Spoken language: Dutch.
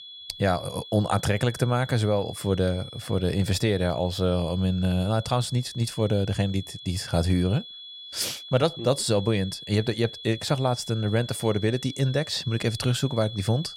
uh, ja, onaantrekkelijk te maken. Zowel voor de, voor de investeerder als uh, om in... Uh, nou, trouwens niet, niet voor de, degene die het, die het gaat huren. Maar dat, dat is wel boeiend. Je hebt, je hebt, ik zag laatst een rent affordability index. Moet ik even terugzoeken waar ik die vond?